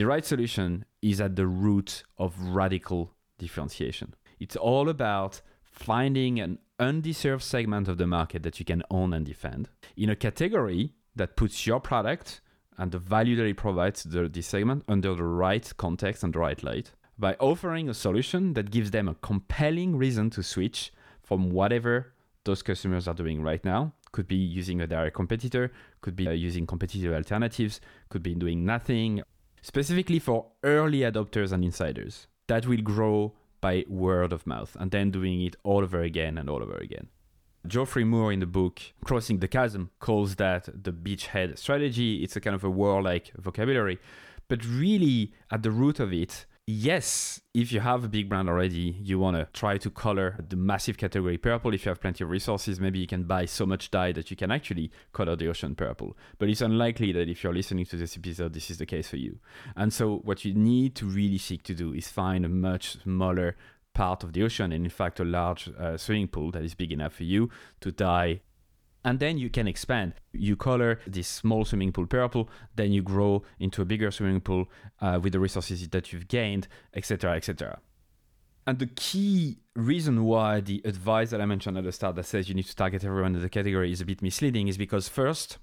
right solution is at the root of radical differentiation. It's all about finding an undeserved segment of the market that you can own and defend in a category that puts your product and the value that it provides to this segment under the right context and the right light by offering a solution that gives them a compelling reason to switch from whatever those customers are doing right now. Could be using a direct competitor, could be using competitive alternatives, could be doing nothing. Specifically for early adopters and insiders that will grow by word of mouth and then doing it all over again and all over again. Geoffrey Moore in the book Crossing the Chasm calls that the beachhead strategy. It's a kind of a warlike vocabulary, but really at the root of it, Yes, if you have a big brand already, you want to try to color the massive category purple. If you have plenty of resources, maybe you can buy so much dye that you can actually color the ocean purple. But it's unlikely that if you're listening to this episode, this is the case for you. And so, what you need to really seek to do is find a much smaller part of the ocean and, in fact, a large uh, swimming pool that is big enough for you to dye and then you can expand you color this small swimming pool purple then you grow into a bigger swimming pool uh, with the resources that you've gained etc cetera, etc cetera. and the key reason why the advice that i mentioned at the start that says you need to target everyone in the category is a bit misleading is because first